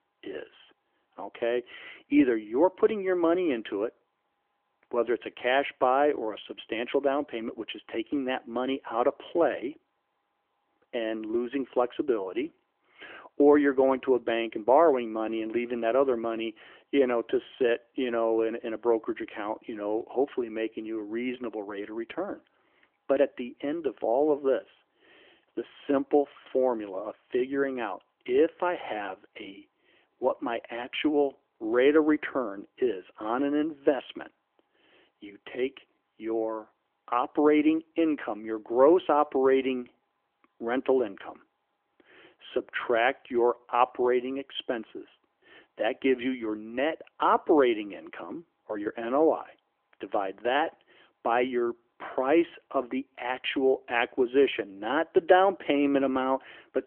is. Okay. Either you're putting your money into it, whether it's a cash buy or a substantial down payment, which is taking that money out of play and losing flexibility or you're going to a bank and borrowing money and leaving that other money, you know, to sit, you know, in, in a brokerage account, you know, hopefully making you a reasonable rate of return. but at the end of all of this, the simple formula of figuring out if i have a what my actual rate of return is on an investment, you take your operating income, your gross operating rental income, subtract your operating expenses. That gives you your net operating income or your NOI. divide that by your price of the actual acquisition, not the down payment amount, but